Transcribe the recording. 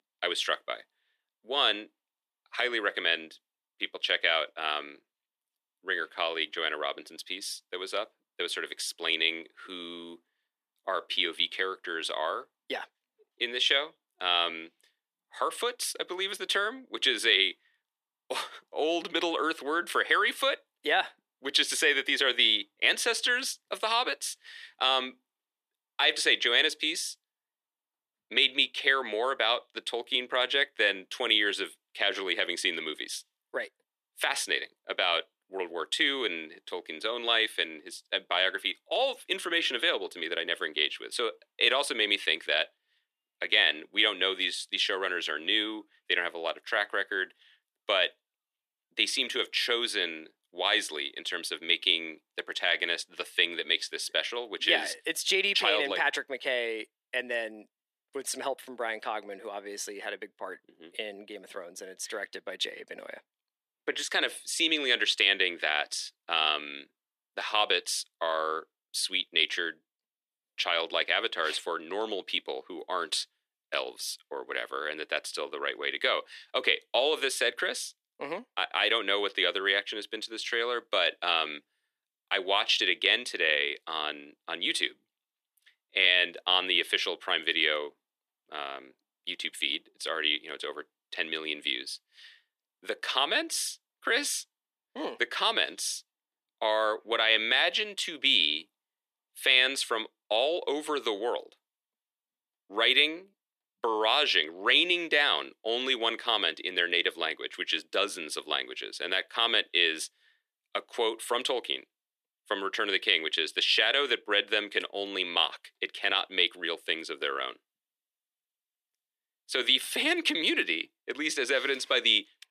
i was struck by one Highly recommend people check out um, Ringer colleague Joanna Robinson's piece that was up that was sort of explaining who our POV characters are yeah. in the show. Um Harfoot, I believe is the term, which is a old middle-earth word for hairyfoot. Yeah. Which is to say that these are the ancestors of the hobbits. Um, I have to say, Joanna's piece made me care more about the Tolkien project than 20 years of. Casually, having seen the movies. Right. Fascinating about World War II and Tolkien's own life and his biography, all information available to me that I never engaged with. So it also made me think that, again, we don't know these, these showrunners are new. They don't have a lot of track record, but they seem to have chosen wisely in terms of making the protagonist the thing that makes this special, which yeah, is. It's JD Payne and Patrick McKay and then. With some help from Brian Cogman, who obviously had a big part mm-hmm. in Game of Thrones, and it's directed by J. A. Benoia. But just kind of seemingly understanding that um, the Hobbits are sweet-natured, childlike avatars for normal people who aren't elves or whatever, and that that's still the right way to go. Okay, all of this said, Chris, mm-hmm. I-, I don't know what the other reaction has been to this trailer, but um, I watched it again today on on YouTube and on the official Prime Video. Um, YouTube feed. It's already, you know, it's over 10 million views. The comments, Chris, oh. the comments are what I imagine to be fans from all over the world writing, barraging, raining down only one comment in their native language, which is dozens of languages. And that comment is a quote from Tolkien from Return of the King, which is the shadow that bred them can only mock, it cannot make real things of their own so the fan community at least as evidenced by the